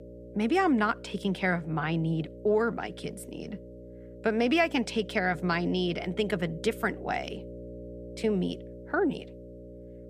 Maybe I'm not taking care of my need or my kid's need, but maybe I can take care of my need and think of a different way to meet her need.